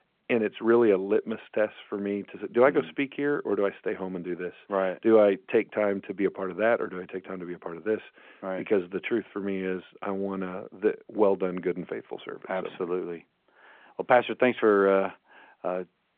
And it's really a litmus test for me to say: Do I go mm. speak here, or do I stay home and do this? Right. Do I take time to be a part of that, or do I take time to be a part of this? Right. Because the truth for me is, I want a th- well done, good and faithful service. Absolutely. So. Well, Pastor, thanks for uh, uh,